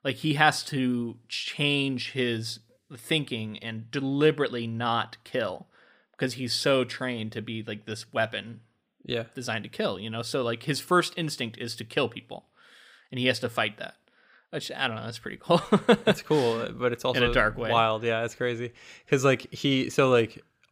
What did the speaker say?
like he has to change his thinking and deliberately not kill because he's so trained to be like this weapon yeah designed to kill you know so like his first instinct is to kill people and he has to fight that. Which, I don't know. That's pretty cool. that's cool, but it's also in a dark way. Wild, yeah. It's crazy because, like, he so like